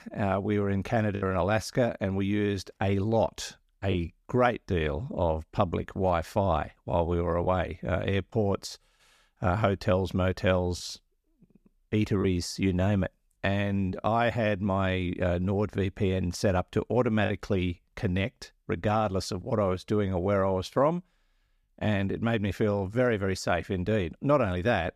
Uh, we were in Canada and Alaska, and we used a lot, a great deal of public Wi Fi while we were away uh, airports, uh, hotels, motels, eateries, you name it. And I had my uh, NordVPN set up to automatically connect, regardless of what I was doing or where I was from. And it made me feel very, very safe indeed. Not only that,